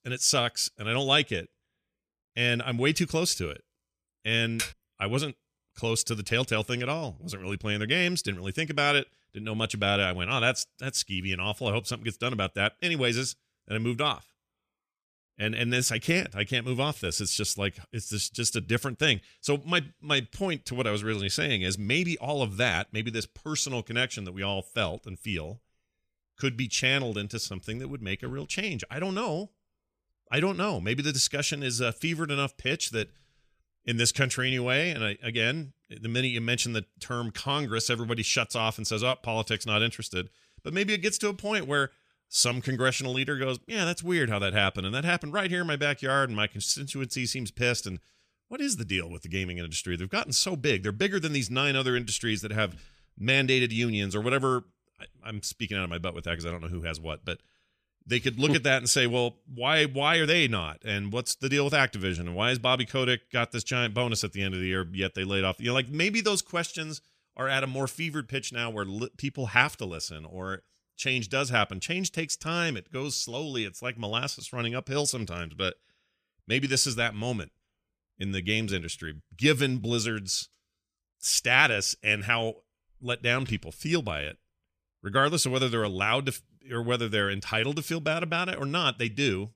and it sucks and I don't like it. And I'm way too close to it. And I wasn't close to the telltale thing at all. I wasn't really playing their games, didn't really think about it, didn't know much about it. I went, "Oh, that's that's skeevy and awful. I hope something gets done about that." Anyways, is and i moved off and and this i can't i can't move off this it's just like it's just just a different thing so my my point to what i was really saying is maybe all of that maybe this personal connection that we all felt and feel could be channeled into something that would make a real change i don't know i don't know maybe the discussion is a fevered enough pitch that in this country anyway and I, again the minute you mention the term congress everybody shuts off and says oh politics not interested but maybe it gets to a point where some congressional leader goes yeah that's weird how that happened and that happened right here in my backyard and my constituency seems pissed and what is the deal with the gaming industry they've gotten so big they're bigger than these nine other industries that have mandated unions or whatever I, i'm speaking out of my butt with that because i don't know who has what but they could look at that and say well why, why are they not and what's the deal with activision and why has bobby kodak got this giant bonus at the end of the year yet they laid off you know like maybe those questions are at a more fevered pitch now where li- people have to listen or change does happen change takes time it goes slowly it's like molasses running uphill sometimes but maybe this is that moment in the games industry given blizzard's status and how let down people feel by it regardless of whether they're allowed to or whether they're entitled to feel bad about it or not they do